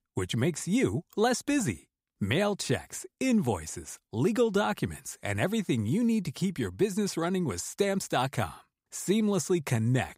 which makes you less busy. Mail checks, invoices, legal documents, and everything you need to keep your business running with Stamps.com seamlessly